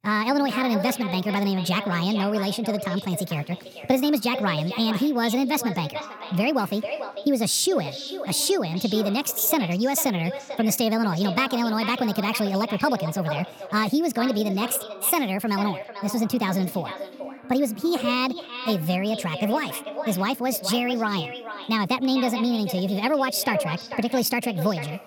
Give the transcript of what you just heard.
Uh, illinois had an investment banker by the name of jack ryan no relation to the tom clancy character but his name is jack ryan and he was an investment banker very wealthy he was a shoe in a shoe in to be the next senator u.s senator from the state of illinois you know back in illinois back when they could actually elect republicans over there uh, he was going to be the next senator from Illinois. This was in 2004. But he was he had a very attractive wife. His wife was Jerry Ryan. Now, if that name doesn't mean anything to you, if you've ever watched Star Trek, particularly Star Trek Voyager,